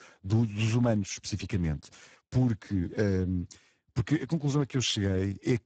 do, dos humanos especificamente, porque um, porque a conclusão a que eu cheguei é